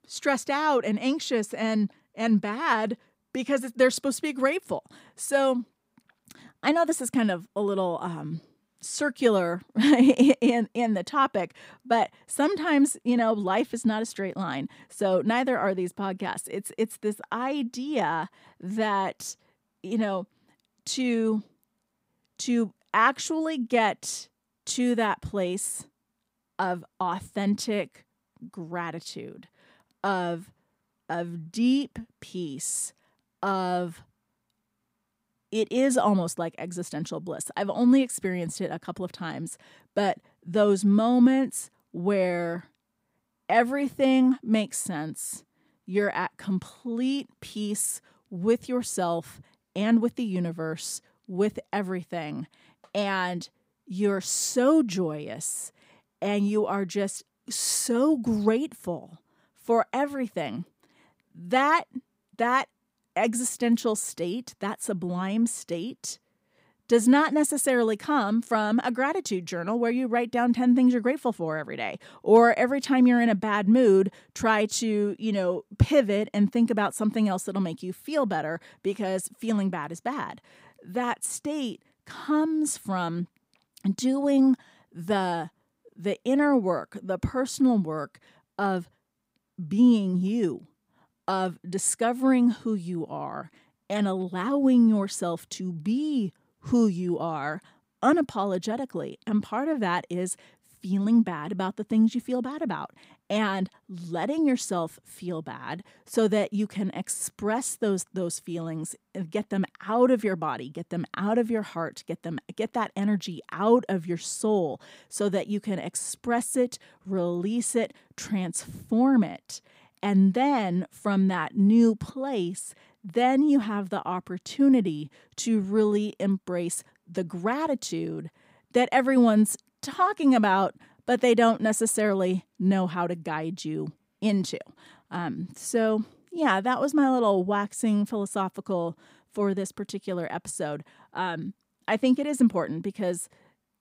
Stressed out and anxious and and bad because they're supposed to be grateful. So I know this is kind of a little um, circular in in the topic, but sometimes you know life is not a straight line. So neither are these podcasts. It's it's this idea that you know to to actually get to that place of authentic gratitude. Of, of deep peace of it is almost like existential bliss i've only experienced it a couple of times but those moments where everything makes sense you're at complete peace with yourself and with the universe with everything and you're so joyous and you are just so grateful for everything that, that existential state that sublime state does not necessarily come from a gratitude journal where you write down 10 things you're grateful for every day or every time you're in a bad mood try to you know pivot and think about something else that'll make you feel better because feeling bad is bad that state comes from doing the the inner work the personal work of being you, of discovering who you are and allowing yourself to be who you are unapologetically. And part of that is feeling bad about the things you feel bad about. And letting yourself feel bad so that you can express those, those feelings, and get them out of your body, get them out of your heart, get them get that energy out of your soul so that you can express it, release it, transform it. And then from that new place, then you have the opportunity to really embrace the gratitude that everyone's talking about but they don't necessarily know how to guide you into um, so yeah that was my little waxing philosophical for this particular episode um, i think it is important because